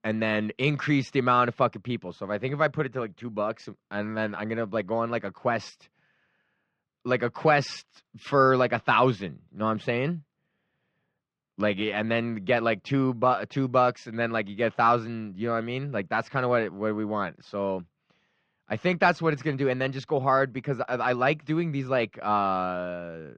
and then increase the amount of fucking people so if i think if i put it to like two bucks and then i'm gonna like go on like a quest like a quest for like a thousand you know what i'm saying like and then get like two but two bucks and then like you get a thousand you know what i mean like that's kind of what it, what we want so i think that's what it's gonna do and then just go hard because I, I like doing these like